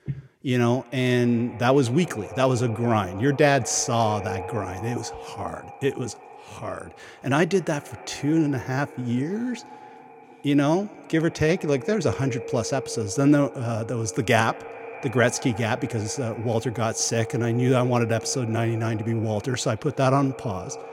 you know and that was weekly that was a grind. your dad saw that grind it was hard it was hard and I did that for two and a half years you know give or take like there's a hundred plus episodes then there, uh, there was the gap. The Gretzky gap because uh, Walter got sick, and I knew I wanted episode 99 to be Walter. So I put that on pause.